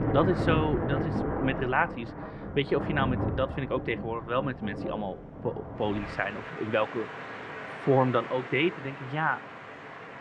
Dat is zo. Dat is met relaties. Weet je, of je nou met dat vind ik ook tegenwoordig wel met de mensen die allemaal polis zijn of in welke vorm dan ook daten. Denk ik. Ja,